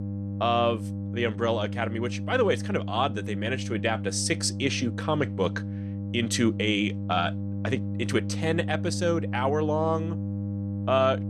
of the Umbrella Academy, which by the way, it's kind of odd that they managed to adapt a six issue comic book into a uh, I think into a ten episode hour long uh,